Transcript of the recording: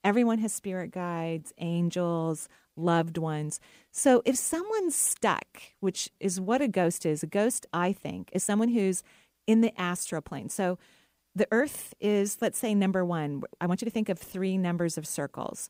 Everyone has spirit guides, angels, loved ones. So if someone's stuck, which is what a ghost is, a ghost, I think, is someone who's in the astral plane. So the earth is, let's say, number one. I want you to think of three numbers of circles.